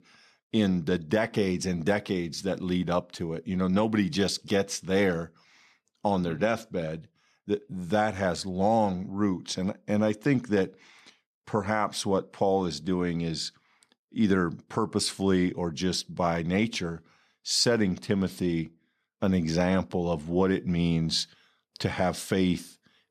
in the decades and decades that lead up to it. You know, nobody just gets there on their deathbed that that has long roots. and And I think that, Perhaps what Paul is doing is either purposefully or just by nature, setting Timothy an example of what it means to have faith